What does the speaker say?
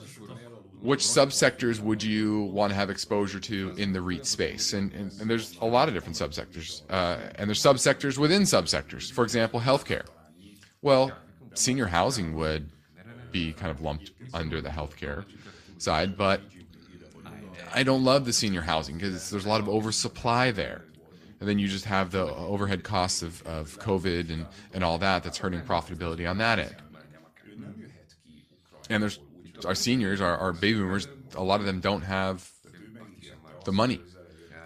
which subsectors would you want to have exposure to in the REIT space? And and, and there's a lot of different subsectors. Uh, and there's subsectors within subsectors. For example, healthcare. Well, senior housing would be kind of lumped under the healthcare side, but I don't love the senior housing because there's a lot of oversupply there. And then you just have the overhead costs of, of COVID and, and all that that's hurting profitability on that end. And there's our seniors, our, our baby boomers, a lot of them don't have the money